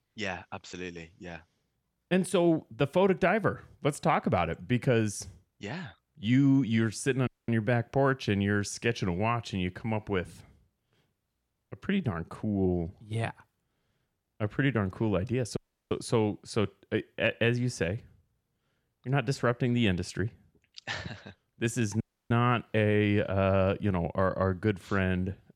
Yeah, absolutely. Yeah, and so the photic diver. Let's talk about it because yeah you you're sitting on your back porch and you're sketching a watch and you come up with a pretty darn cool yeah a pretty darn cool idea so so so uh, as you say you're not disrupting the industry this is not a uh you know our, our good friend